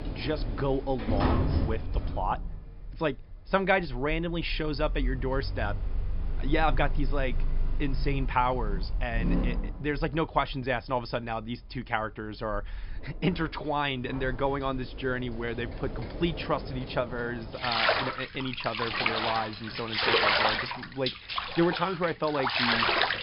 just go along with the plot. It's like some guy just randomly shows up at your doorstep. Yeah, I've got these, like, Insane powers, and it, it, there's like no questions asked. And all of a sudden, now these two characters are intertwined and they're going on this journey where they've put complete trust in each other's, uh, in, in each other for their lives and so on and so forth. And I just like there were times where I felt like the